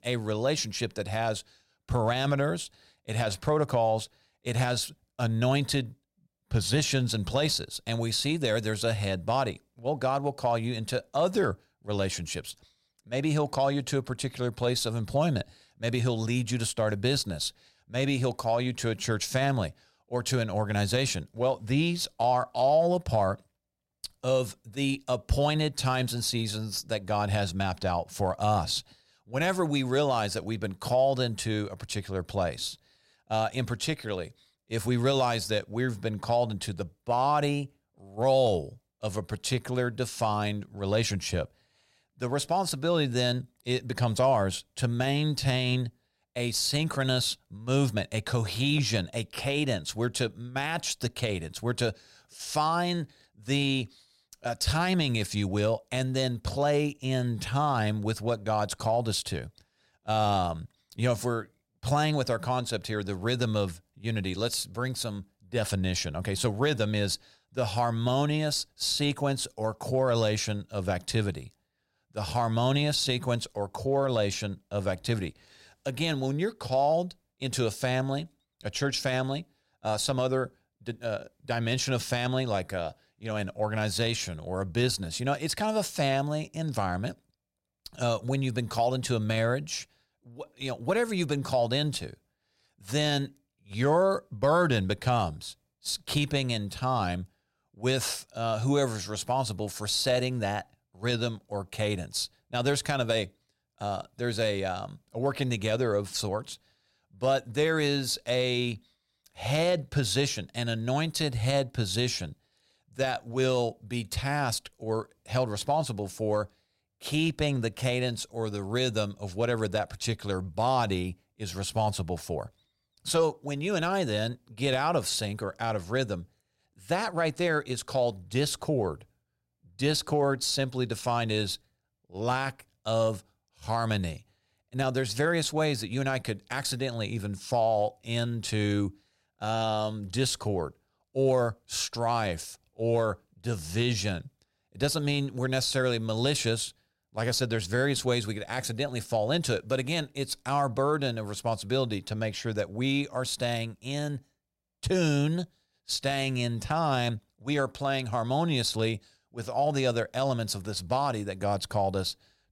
a relationship that has parameters, it has protocols, it has anointed positions and places. And we see there, there's a head body. Well, God will call you into other relationships maybe he'll call you to a particular place of employment maybe he'll lead you to start a business maybe he'll call you to a church family or to an organization well these are all a part of the appointed times and seasons that god has mapped out for us whenever we realize that we've been called into a particular place in uh, particularly if we realize that we've been called into the body role of a particular defined relationship the responsibility then it becomes ours to maintain a synchronous movement a cohesion a cadence we're to match the cadence we're to find the uh, timing if you will and then play in time with what god's called us to um, you know if we're playing with our concept here the rhythm of unity let's bring some definition okay so rhythm is the harmonious sequence or correlation of activity the harmonious sequence or correlation of activity. Again, when you're called into a family, a church family, uh, some other di- uh, dimension of family, like a uh, you know an organization or a business, you know it's kind of a family environment. Uh, when you've been called into a marriage, wh- you know whatever you've been called into, then your burden becomes keeping in time with uh, whoever's responsible for setting that rhythm or cadence now there's kind of a uh, there's a, um, a working together of sorts but there is a head position an anointed head position that will be tasked or held responsible for keeping the cadence or the rhythm of whatever that particular body is responsible for so when you and i then get out of sync or out of rhythm that right there is called discord Discord simply defined as lack of harmony. Now there's various ways that you and I could accidentally even fall into um, discord or strife or division. It doesn't mean we're necessarily malicious. Like I said, there's various ways we could accidentally fall into it. But again, it's our burden of responsibility to make sure that we are staying in tune, staying in time. We are playing harmoniously with all the other elements of this body that God's called us